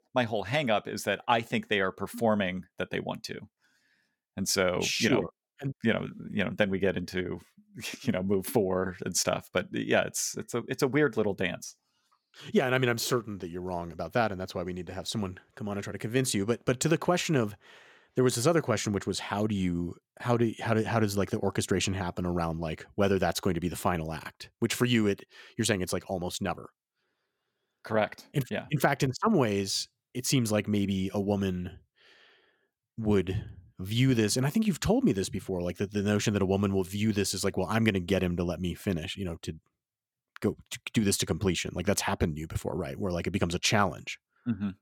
my whole hang up is that i think they are performing that they want to and so sure. you know you know you know then we get into you know move 4 and stuff but yeah it's it's a it's a weird little dance yeah and I mean I'm certain that you're wrong about that and that's why we need to have someone come on and try to convince you but but to the question of there was this other question which was how do you how do how do, how does like the orchestration happen around like whether that's going to be the final act which for you it you're saying it's like almost never correct in, Yeah. in fact in some ways it seems like maybe a woman would view this and I think you've told me this before like that the notion that a woman will view this is like well I'm going to get him to let me finish you know to go do this to completion like that's happened to you before right where like it becomes a challenge